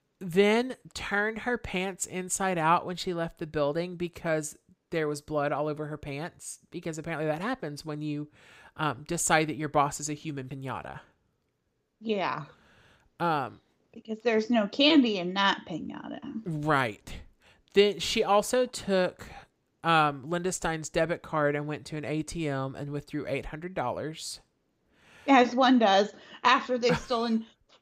Then turned her pants inside out when she left the building because there was blood all over her pants. Because apparently, that happens when you um, decide that your boss is a human pinata. Yeah. Um, because there's no candy in that pinata. Right. Then she also took um, Linda Stein's debit card and went to an ATM and withdrew $800. As one does after they've stolen.